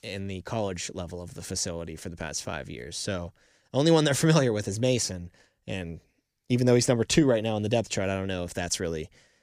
in the college level of the facility for the past five years. So, only one they're familiar with is Mason, and even though he's number two right now in the depth chart, I don't know if that's really.